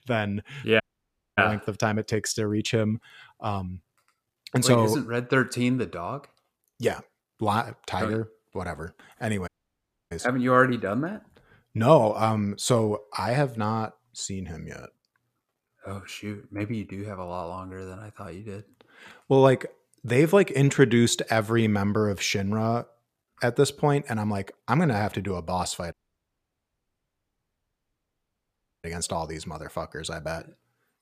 than yeah. the length of time it takes to reach him um, and so Wait, isn't red thirteen the dog, yeah, Black, tiger, okay. whatever, anyways, haven't you already done that? No, um, so I have not seen him yet, oh, shoot, maybe you do have a lot longer than I thought you did, well, like they've like introduced every member of Shinra at this point, and I'm like, I'm gonna have to do a boss fight against all these motherfuckers, I bet,